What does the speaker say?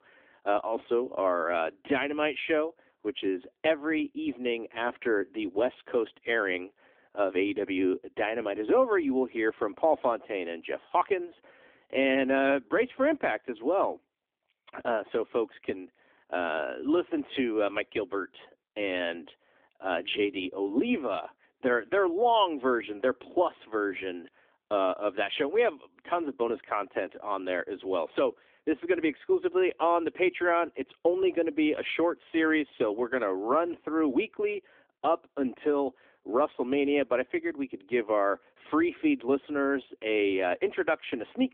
uh, also our uh, Dynamite show. Which is every evening after the West Coast airing of AEW Dynamite is over, you will hear from Paul Fontaine and Jeff Hawkins and uh, Brace for Impact as well. Uh, so, folks can uh, listen to uh, Mike Gilbert and uh, JD Oliva, their, their long version, their plus version. Uh, of that show, we have tons of bonus content on there as well. So this is going to be exclusively on the Patreon. It's only going to be a short series, so we're going to run through weekly up until WrestleMania. But I figured we could give our free feed listeners a uh, introduction, a